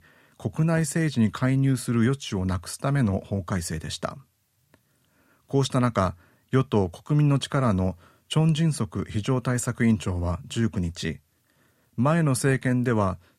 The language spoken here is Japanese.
国内政治に介入する余地をなくすための法改正でしたこうした中、与党国民の力のチョン・ジンソク非常対策委員長は19日前の政権では